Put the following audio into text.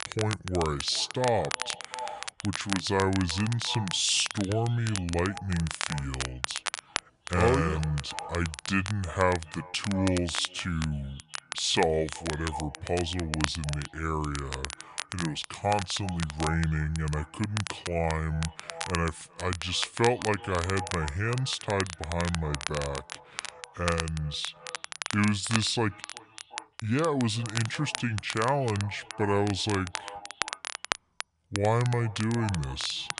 point where i stopped which was i was in some stormy lightning field and oh, yeah. i didn't have the tools to solve whatever puzzle was in the area and it was constantly raining and i couldn't climb and I, f- I just felt like i had my hands tied behind my back and it was this like yeah it was an interesting challenge but i was like why am I doing this?